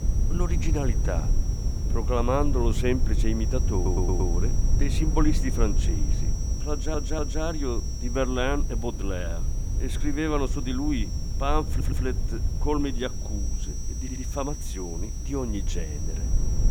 l'originalità, proclamandolo semplice imitatore dei simbolisti francesi, plagiario di Verlaine e Baudelaire, e scrivevano su di lui pamphlet colmi di accuse e diffamazioni di ogni genere.